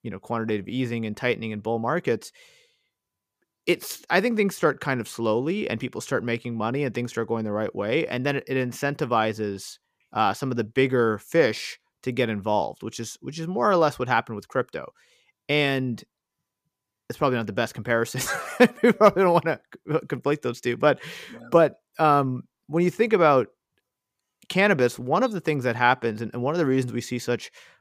you know quantitative easing and tightening in bull markets. It's I think things start kind of slowly, and people start making money, and things start going the right way, and then it incentivizes uh, some of the bigger fish to get involved which is which is more or less what happened with crypto and it's probably not the best comparison we probably don't want to conflate those two but yeah. but um when you think about cannabis one of the things that happens and one of the reasons we see such